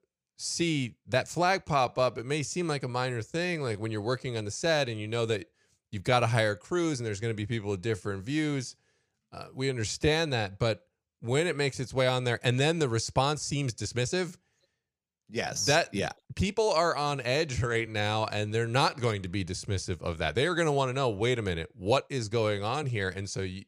see that flag pop up, it may seem like a minor thing. Like when you're working on the set, and you know that you've got to hire crews, and there's going to be people with different views, uh, we understand that. But when it makes its way on there, and then the response seems dismissive, yes, that yeah, people are on edge right now, and they're not going to be dismissive of that. They are going to want to know, wait a minute, what is going on here, and so you